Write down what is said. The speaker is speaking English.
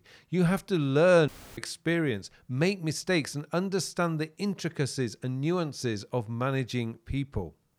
You have to learn experience, make mistakes and understand the intricacies and nuances of managing people.